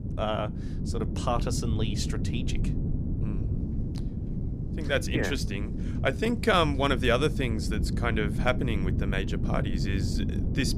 uh, sort of partisanly strategic. Hmm. I think that's interesting. Yeah. I think um, one of the other things that's kind of happening with the major parties is this